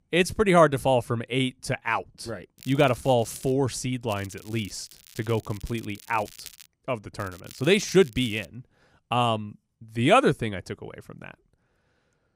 it's pretty hard to fall from eight to out. Right, you got to fall four seed lines at least to go completely out. Of the tournament. So they should be in. Um, The other thing I took away from that